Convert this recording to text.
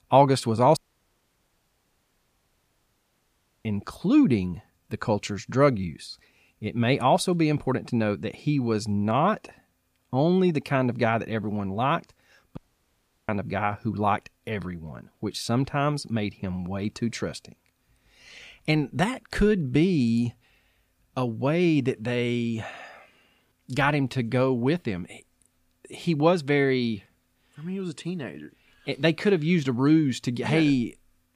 august was also including the culture's drug use it may also be important to note that he was not only the kind of guy that everyone liked, but kind of guy who liked everyone, which sometimes made him way too trusting. And that could be a way that they got him to go with him. He was very I mean, he was a teenager. They could have used a ruse to get, hey, yeah.